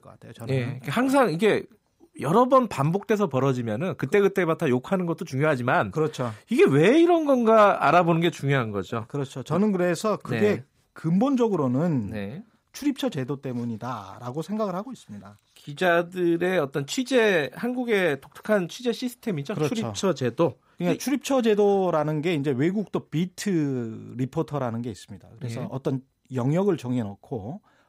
같아요. 저는 네. 항상 이게. 여러 번 반복돼서 벌어지면은 그때 그때마다 욕하는 것도 중요하지만, 그렇죠. 이게 왜 이런 건가 알아보는 게 중요한 거죠. 그렇죠. 저는 네. 그래서 그게 네. 근본적으로는 네. 출입처 제도 때문이다라고 생각을 하고 있습니다. 기자들의 어떤 취재, 한국의 독특한 취재 시스템이죠. 그렇죠. 출입처 제도. 그 그러니까 네. 출입처 제도라는 게 이제 외국도 비트 리포터라는 게 있습니다. 그래서 네. 어떤 영역을 정해놓고